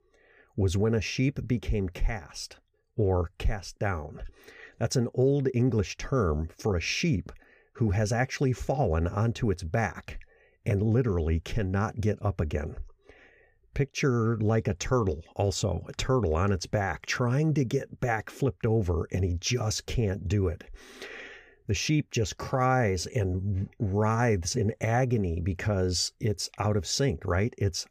was when a sheep became cast or cast down. That's an old English term for a sheep who has actually fallen onto its back and literally cannot get up again. Picture like a turtle, also a turtle on its back trying to get back flipped over, and he just can't do it. The sheep just cries and writhes in agony because it's out of sync, right? It's